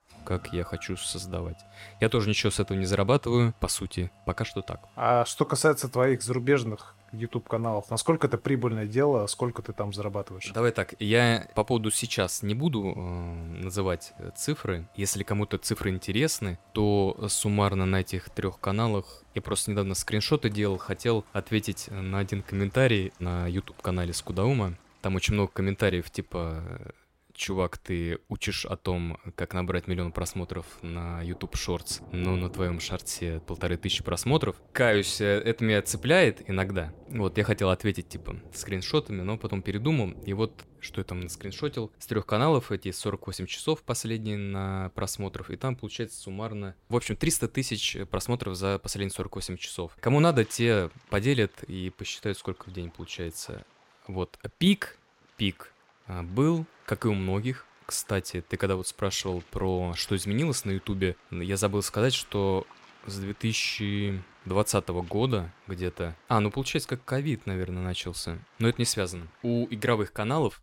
как я хочу создавать. Я тоже ничего с этого не зарабатываю, по сути. Пока что так. А что касается твоих зарубежных YouTube-каналов, насколько это прибыльное дело, сколько ты там зарабатываешь? Давай так, я по поводу сейчас не буду называть цифры. Если кому-то цифры интересны, то суммарно на этих трех каналах я просто недавно скриншоты делал, хотел ответить на один комментарий на YouTube-канале Скудаума. Там очень много комментариев типа чувак, ты учишь о том, как набрать миллион просмотров на YouTube Shorts, но на твоем шарте полторы тысячи просмотров. Каюсь, это меня цепляет иногда. Вот, я хотел ответить, типа, скриншотами, но потом передумал. И вот, что я там скриншотил с трех каналов, эти 48 часов последние на просмотров. И там получается суммарно, в общем, 300 тысяч просмотров за последние 48 часов. Кому надо, те поделят и посчитают, сколько в день получается. Вот, пик, пик был как и у многих, кстати, ты когда вот спрашивал про что изменилось на ютубе, я забыл сказать, что с 2020 года где-то, а ну получается как ковид наверное начался, но это не связано. У игровых каналов